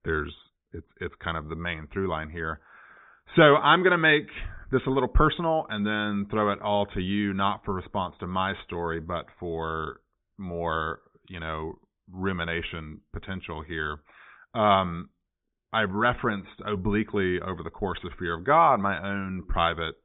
there's it's it's kind of the main through line here. So I'm gonna make this a little personal and then throw it all to you, not for response to my story, but for more, you know, rumination potential here. Um I've referenced obliquely over the course of Fear of God my own private